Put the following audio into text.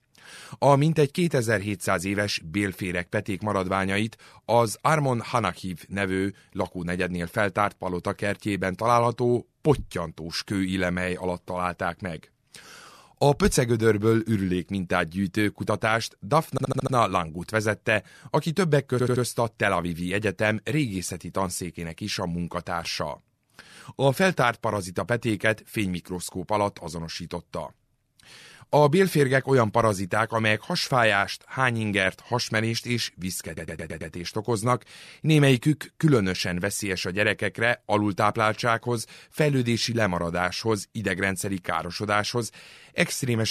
A mintegy 2700 éves bélférek peték maradványait az Armon Hanakiv nevű lakó negyednél feltárt palota kertjében található pottyantós kőilemei alatt találták meg. A pöcegödörből ürülék mintát gyűjtő kutatást Daphna Langut vezette, aki többek közt a Tel Avivi Egyetem régészeti tanszékének is a munkatársa. A feltárt parazita petéket fénymikroszkóp alatt azonosította. A bélférgek olyan paraziták, amelyek hasfájást, hányingert, hasmenést és viszketést okoznak, némelyikük különösen veszélyes a gyerekekre, alultápláltsághoz, fejlődési lemaradáshoz, idegrendszeri károsodáshoz, extrém